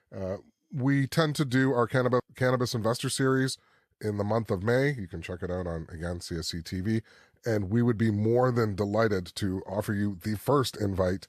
we tend to do our cannabis cannabis investor series in the month of may you can check it out on again csc tv and we would be more than delighted to offer you the first invite